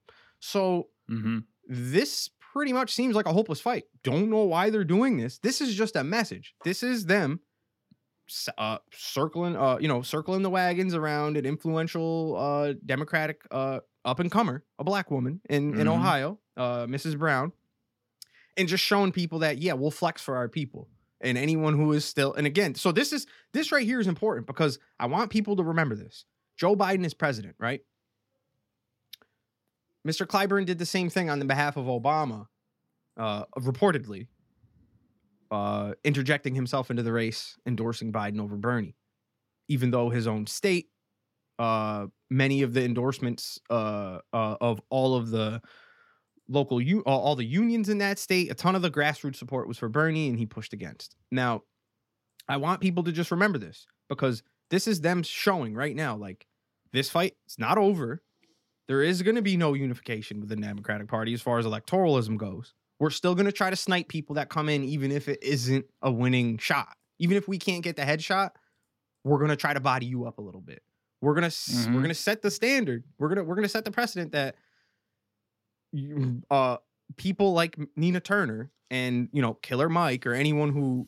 So mm-hmm. this pretty much seems like a hopeless fight. Don't know why they're doing this. This is just a message. This is them. Uh, circling uh you know circling the wagons around an influential uh democratic uh up-and-comer a black woman in mm-hmm. in ohio uh mrs brown and just showing people that yeah we'll flex for our people and anyone who is still and again so this is this right here is important because i want people to remember this joe biden is president right mr Clyburn did the same thing on the behalf of obama uh reportedly uh, interjecting himself into the race, endorsing Biden over Bernie, even though his own state, uh, many of the endorsements uh, uh, of all of the local, un- all the unions in that state, a ton of the grassroots support was for Bernie, and he pushed against. Now, I want people to just remember this because this is them showing right now. Like this fight, is not over. There is going to be no unification with the Democratic Party as far as electoralism goes. We're still gonna try to snipe people that come in, even if it isn't a winning shot. Even if we can't get the headshot, we're gonna try to body you up a little bit. We're gonna mm-hmm. we're gonna set the standard. We're gonna we're gonna set the precedent that uh, people like Nina Turner and you know Killer Mike or anyone who